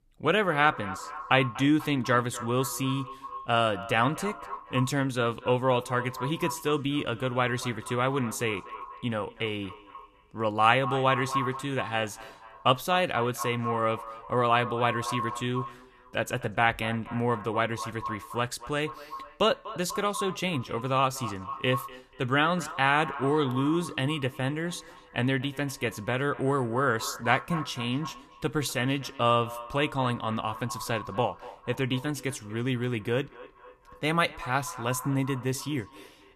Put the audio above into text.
whatever happens, I do think Jarvis will see a downtick in terms of overall targets, but he could still be a good wide receiver too. I wouldn't say, you know, a reliable wide receiver too that has upside. I would say more of a reliable wide receiver too that's at the back end, more of the wide receiver 3 flex play, but this could also change over the offseason if the Browns add or lose any defenders, and their defense gets better or worse. That can change the percentage of play calling on the offensive side of the ball. If their defense gets really, really good, they might pass less than they did this year.